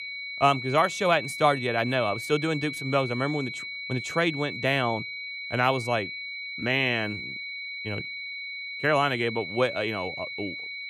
because um, our show hadn't started yet. I know I was still doing Dukes and Bells. I remember when the tr- when the trade went down, and I was like, "Man, you know, Carolina gave wh- up, uh, you know, uh, ooh,